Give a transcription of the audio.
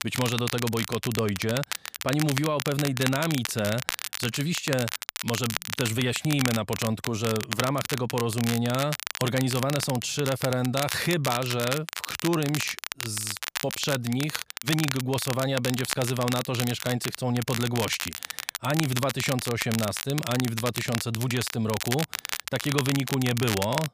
być może do tego bojkotu dojdzie, pani mówiła o pewnej dynamice, rzeczywiście. Może też wyjaśnijmy na początku, że w ramach tego porozumienia organizowane są trzy referenda, chyba że w którymś z poprzednich wynik głosowania będzie wskazywał na to, że mieszkańcy chcą niepodległości. Ani w 2018, ani w 2020 roku takiego wyniku nie było.